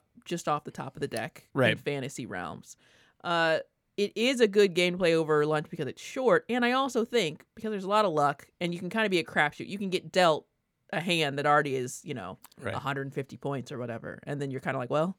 just off the top of the deck right. in fantasy realms uh it is a good gameplay over lunch because it's short and i also think because there's a lot of luck and you can kind of be a crapshoot you can get dealt a hand that already is, you know, right. 150 points or whatever. And then you're kind of like, well,